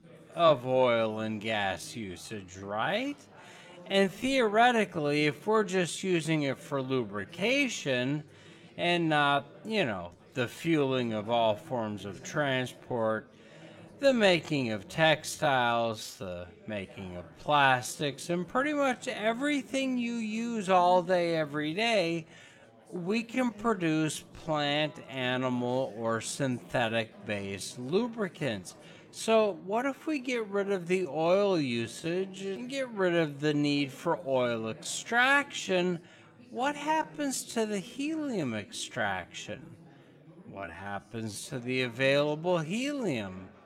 of oil and gas usage, right? And theoretically, if we're just using it for lubrication and not, you know, the fueling of all forms of transport. The making of textiles, the making of plastics, and pretty much everything you use all day every day, we can produce plant, animal, or synthetic based lubricants. So, what if we get rid of the oil usage and get rid of the need for oil extraction? What happens to the helium extraction? What happens to the available helium?